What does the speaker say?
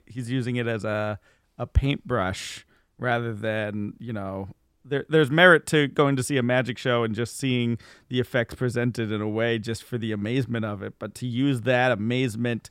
he's using it as a, a paintbrush. Rather than, you know, there, there's merit to going to see a magic show and just seeing the effects presented in a way just for the amazement of it. But to use that amazement